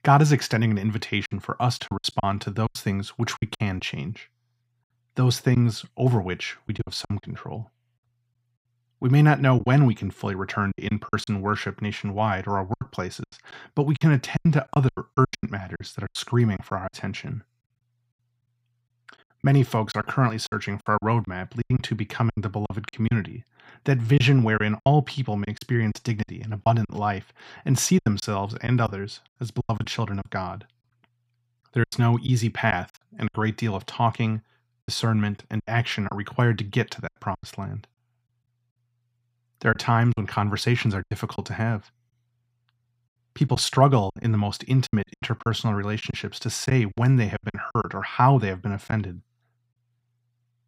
God is extending an invitation for us to respond to those things which we can change, those things over which we do have some control. We may not know when we can fully return to in person worship nationwide or our workplaces, but we can attend to other urgent matters that are screaming for our attention. Many folks are currently searching for a roadmap leading to becoming the beloved community, that vision wherein all people may experience dignity and abundant life and see themselves and others as beloved children of God. There is no easy path, and a great deal of talking, discernment, and action are required to get to that promised land. There are times when conversations are difficult to have. People struggle in the most intimate interpersonal relationships to say when they have been hurt or how they have been offended.